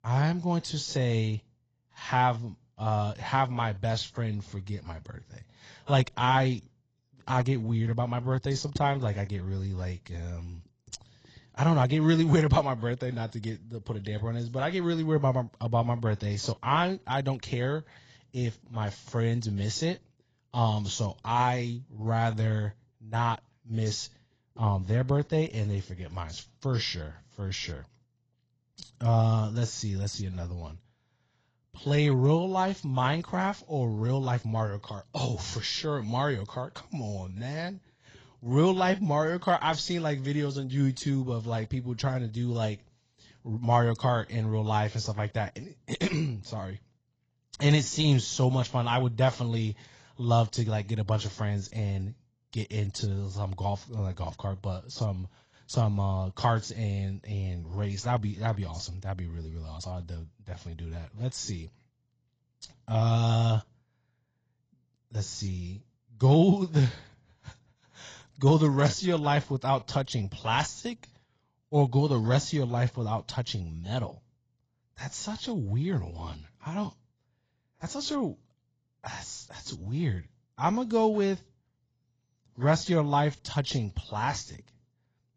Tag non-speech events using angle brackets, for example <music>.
I am going to say, have uh have my best friend forget my birthday. Like I, I get weird about my birthday sometimes. Like I get really like. um I don't know. I get really weird about my birthday, not to get the, put a damper on this, but I get really weird about my, about my birthday. So I I don't care if my friends miss it. Um, so I rather not miss um, their birthday and they forget mine for sure. For sure. Uh, let's see, let's see another one. Play real life Minecraft or real life Mario Kart? Oh, for sure, Mario Kart. Come on, man real life mario kart i've seen like videos on youtube of like people trying to do like mario kart in real life and stuff like that and it, <clears throat> sorry and it seems so much fun i would definitely love to like get a bunch of friends and get into some golf like golf cart but some some uh carts and and race that'd be that'd be awesome that'd be really really awesome i'd de- definitely do that let's see uh let's see gold <laughs> Go the rest of your life without touching plastic or go the rest of your life without touching metal? That's such a weird one. I don't, that's such a, that's, that's weird. I'm gonna go with rest of your life touching plastic